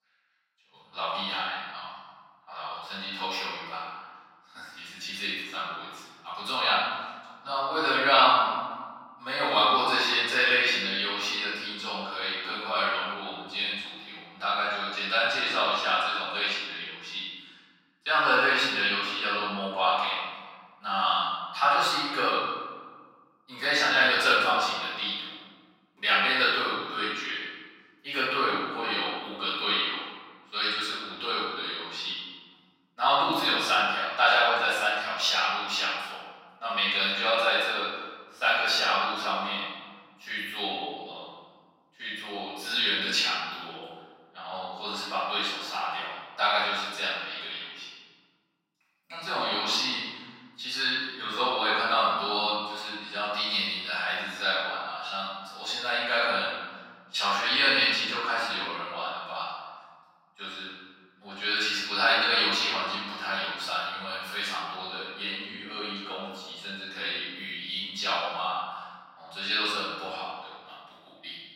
，就老屁孩，你知道？好了，我趁机偷修一把，其实其实也只上过一次啊，不重要。那为了让没有玩过这些这一类型的游戏的听众可以更快融入我们今天的主题，我们大概就简单介绍一下这种类型的游戏。这样的类型的游戏叫做 mobile game。那它就是一个，你可以想象一个正方形的地图，两边的队伍对决，一个队伍会有五个队友，所以就是五对五的游戏。然后路只有三条，大家会在三条狭路相逢，那每个人就要在这三个狭路上面去做，嗯，去做资源的抢夺，然后或者是把对手杀掉，大概就是这样的一个游戏。那这种游戏。其实有时候我也看到很多就是比较低年龄的孩子在玩啊，像我现在应该可能小学一二年级就开始有人玩了吧，就是我觉得其实不太那个游戏环境不太友善，因为非常多的言语恶意攻击，甚至可以语音叫骂，哦、嗯，这些都是很不好的，那不鼓励